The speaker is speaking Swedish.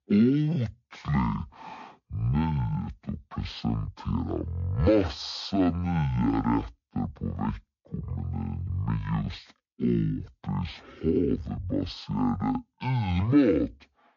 Oatly nöjet att presentera massa nya rätter på veckomenyn med just Oatlys havrebaserade i mat